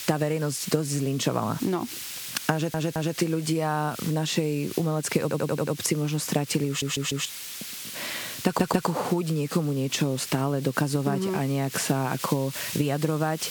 tá verejnosť dosť zlinčovala. No. A že tí ľudia v našej umeleckej obci možno strátili už takú chuť niekomu niečo stále dokazovať mm-hmm. a nejak sa ako vyjadrovať.